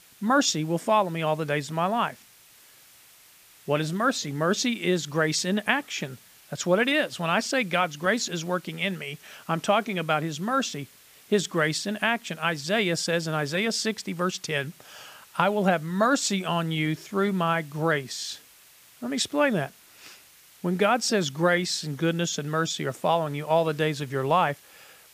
mercy will follow me all the days of my life. What is mercy? Mercy is grace in action. That's what it is. When I say God's grace is working in me, I'm talking about his mercy, his grace in action. Isaiah says in Isaiah 60, verse 10, I will have mercy on you through my grace. Let me explain that. When God says grace and goodness and mercy are following you all the days of your life,